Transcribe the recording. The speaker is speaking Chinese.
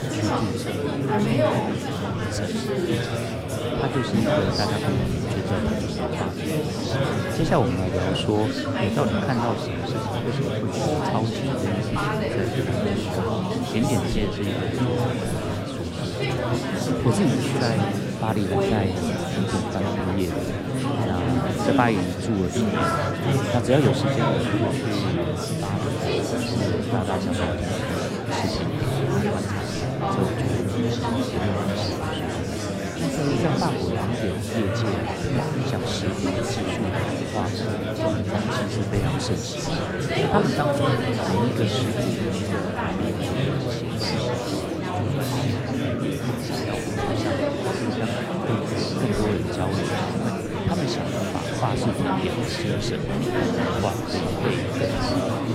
去注册某一个专有名称，变成。它就是一个大家可能很明确知道，它就是你发明的东西。接下来我们来聊说，我到底看到什么事情，为什么会觉得抄袭这件事情在台湾的甜点界是一个我觉得很匪夷所思的状况？我自己是在巴黎蓝带甜点班毕业的人，那我在巴黎住了一年，那只要有时间，我都会去巴黎的所有大大小小的甜点店吃甜点，然后观察别人在做我东西，也会买食谱书回来。那其在法国甜点业界啊，他们分享食谱跟技术的文化这种风气是非常盛行的。那他们当初每一个食谱，每一个很厉害的店点是写出来的食谱，或者是做出来的甜点，他们愿意分享到网络上去，让更更多人交流，是因为他们想要把法式甜点的精神跟文化可以被更多